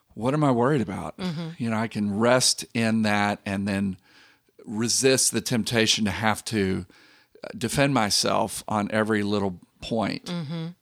what am i worried about mm-hmm. you know i can rest in that and then resist the temptation to have to defend myself on every little point